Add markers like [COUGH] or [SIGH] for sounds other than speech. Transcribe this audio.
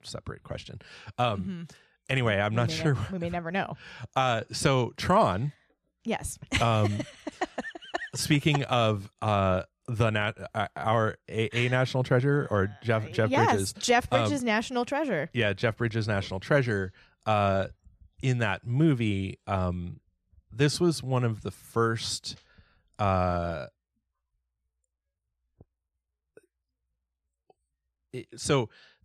separate question um mm-hmm. anyway i'm we not sure have, we, we may never know if, uh so tron yes [LAUGHS] um speaking of uh the nat our a-, a national treasure or jeff jeff uh, yes. bridges jeff bridges um, national treasure yeah jeff bridges national treasure uh in that movie um this was one of the first uh it, so